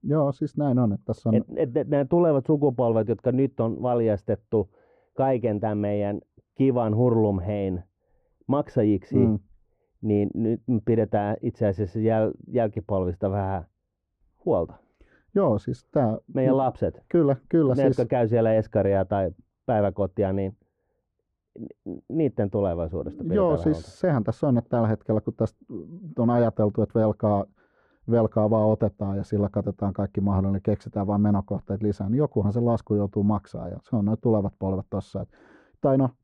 Joo, siis näin on. Että et, et, et, Nämä tulevat sukupolvet, jotka nyt on valjastettu kaiken tämän meidän kivan hurlumhein maksajiksi, mm-hmm. niin nyt me pidetään itse asiassa jäl, jälkipolvista vähän huolta. Joo, siis tämä. Meidän m- lapset, kyllä, kyllä, ne, siis, jotka käy siellä eskaria tai päiväkotia, niin niiden tulevaisuudesta. Joo, siis huolta. sehän tässä on nyt tällä hetkellä, kun tästä on ajateltu, että velkaa velkaa vaan otetaan ja sillä katsotaan kaikki mahdollinen, niin keksitään vaan menokohteet lisää, niin jokuhan se lasku joutuu maksaa ja se on noin tulevat polvet tossa. Et, tai no,